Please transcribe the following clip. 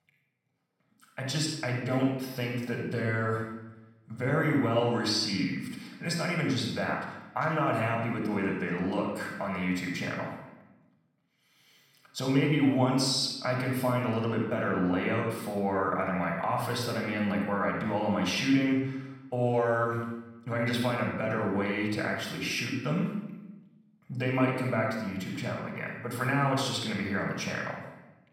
I just, I don't think that they're very well received. And it's not even just that. I'm not happy with the way that they look on the YouTube channel. So maybe once I can find a little bit better layout for either my office that I'm in, like where I do all of my shooting. Or if I can just find a better way to actually shoot them, they might come back to the YouTube channel again. But for now, it's just gonna be here on the channel.